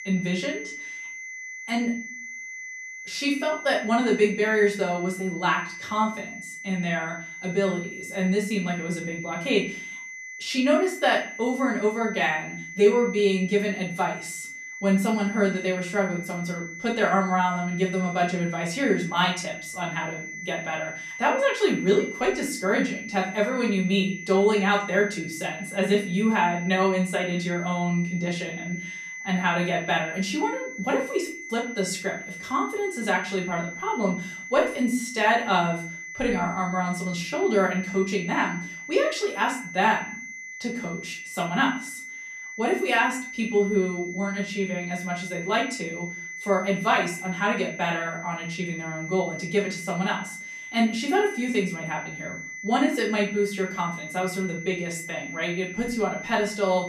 envisioned. And she felt that one of the big barriers, though, was they lacked confidence in their abilities. And this seemed like it was a big blockade. She noticed that over and over again, they were being given advice. When someone heard that they were struggling, someone sort of put their arm around them and give them a bunch of advice. Here's my tips on how to get better. That was actually really quite discouraging to have everyone you meet doling out their two cents as if you had no insight into your own condition and, and how to get better. And she wondered what if we flip the script? If confidence is actually part of the problem, what if instead of putting our arm around someone's shoulder and coaching them, we actually asked them to coach someone else? What if we asked people who weren't achieving as much as they'd like to for advice on how to get better on achieving their own goal and to give it to someone else? And she thought a few things might happen here. One is it might boost your confidence. That was sort of the biggest thing, right? It puts you on a pedestal.